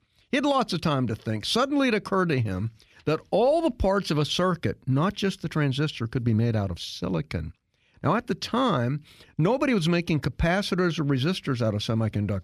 He had lots of time to think. Suddenly it occurred to him that all the parts of a circuit, not just the transistor, could be made out of silicon. Now, at the time, nobody was making capacitors or resistors out of